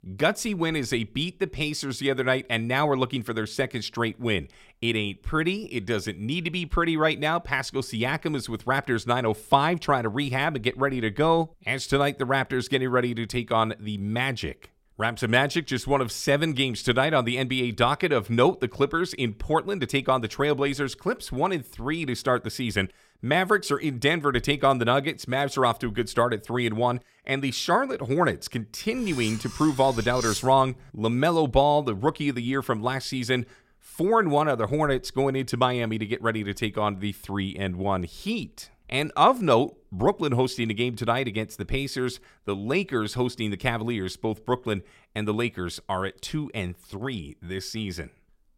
Gutsy win is they beat the Pacers the other night, and now we're looking for their second straight win. It ain't pretty. It doesn't need to be pretty right now. Pascal Siakam is with Raptors 905 trying to rehab and get ready to go. As tonight, the Raptors getting ready to take on the Magic. Wraps of magic, just one of seven games tonight on the NBA docket of note. The Clippers in Portland to take on the Trailblazers. Clips one and three to start the season. Mavericks are in Denver to take on the Nuggets. Mavs are off to a good start at three and one, and the Charlotte Hornets continuing to prove all the doubters wrong. Lamelo Ball, the Rookie of the Year from last season, four and one of the Hornets going into Miami to get ready to take on the three and one Heat. And of note, Brooklyn hosting a game tonight against the Pacers, the Lakers hosting the Cavaliers. Both Brooklyn and the Lakers are at 2 and 3 this season.